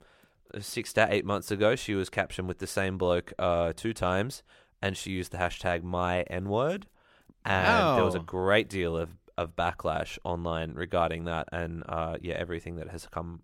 six to eight months ago, she was captioned with the same bloke uh, two times and she used the hashtag my n word. And oh. there was a great deal of, of backlash online regarding that and uh, yeah, everything that has come